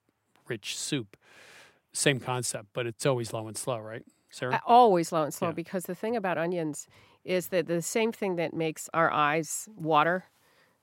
Rich soup. Same concept, but it's always low and slow, right, Sarah? Always low and slow yeah. because the thing about onions is that the same thing that makes our eyes water,